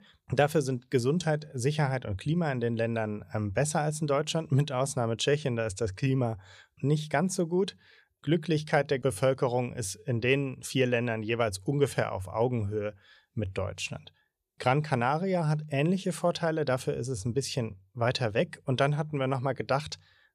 Dafür sind Gesundheit, Sicherheit und Klima in den Ländern besser als in Deutschland. Mit Ausnahme Tschechien, da ist das Klima nicht ganz so gut. Glücklichkeit der Bevölkerung ist in den vier Ländern jeweils ungefähr auf Augenhöhe mit Deutschland. Gran Canaria hat ähnliche Vorteile, dafür ist es ein bisschen weiter weg. Und dann hatten wir nochmal gedacht,